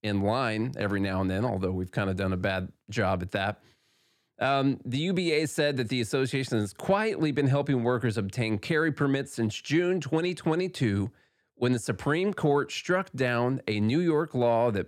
in line every now and then, although we've kind of done a bad job at that. Um, the UBA said that the association has quietly been helping workers obtain carry permits since June 2022 when the Supreme Court struck down a New York law that